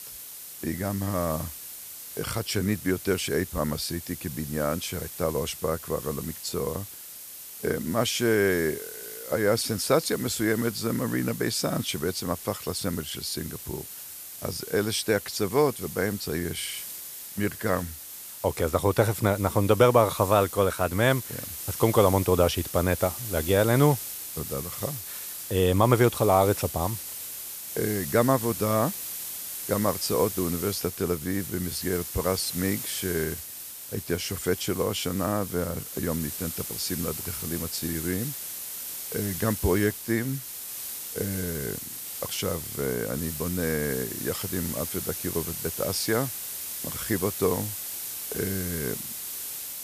היא גם החדשנית ביותר שאי פעם עשיתי כבניין, שהייתה לו השפעה כבר על המקצוע. Uh, מה ש... היה סנסציה מסוימת, זה מרינה בייסאנס, שבעצם הפך לסמל של סינגפור. אז אלה שתי הקצוות, ובאמצע יש מרקם. אוקיי, okay, אז אנחנו תכף נ- אנחנו נדבר בהרחבה על כל אחד מהם. Okay. אז קודם כל, המון תודה שהתפנית להגיע אלינו. תודה לך. Uh, מה מביא אותך לארץ הפעם? Uh, גם עבודה, גם הרצאות באוניברסיטת תל אביב במסגרת פרס מיג, שהייתי השופט שלו השנה, והיום ניתן את הפרסים לאדריכלים הצעירים. Uh, גם פרויקטים, uh, עכשיו uh, אני בונה יחד עם אלפרד אקירוב את בית אסיה, מרחיב אותו, uh,